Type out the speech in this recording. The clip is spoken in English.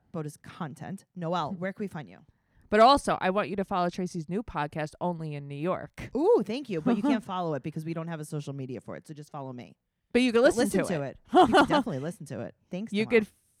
bonus content. Noelle, mm-hmm. where can we find you? But also I want you to follow Tracy's new podcast only in New York. Ooh, thank you. but you can't follow it because we don't have a social media for it. So just follow me. But you can listen, you can listen to, to it. To it. you can definitely listen to it. Thanks. You no could lot.